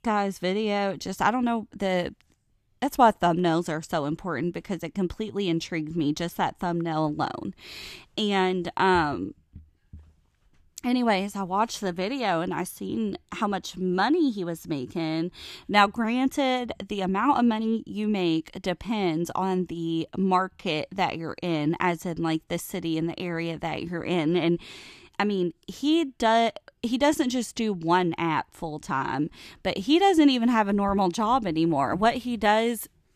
guy's video. Just I don't know the that's why thumbnails are so important because it completely intrigued me, just that thumbnail alone. And um anyways i watched the video and i seen how much money he was making now granted the amount of money you make depends on the market that you're in as in like the city and the area that you're in and i mean he does he doesn't just do one app full time but he doesn't even have a normal job anymore what he does